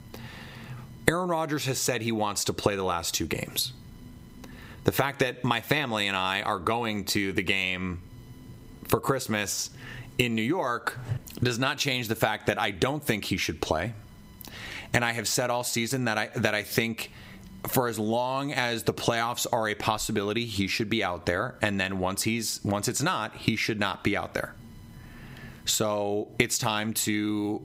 Aaron Rodgers has said he wants to play the last two games. The fact that my family and I are going to the game for Christmas in New York does not change the fact that I don't think he should play. And I have said all season that I that I think for as long as the playoffs are a possibility, he should be out there, and then once he's once it's not, he should not be out there. So, it's time to